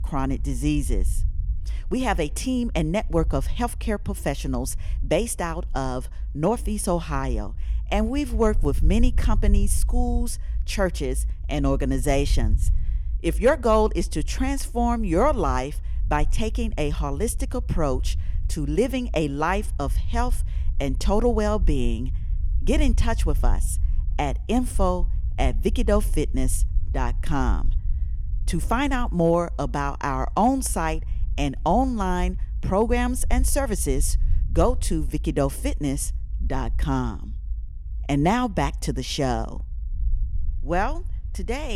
chronic diseases we have a team and network of healthcare professionals based out of northeast ohio and we've worked with many companies schools churches and organizations if your goal is to transform your life by taking a holistic approach to living a life of health and total well-being get in touch with us at info at to find out more about our own site and online programs and services go to vickidofitness.com and now back to the show well today